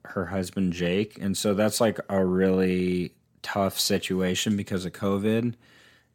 her husband jake and so that's like a really tough situation because of covid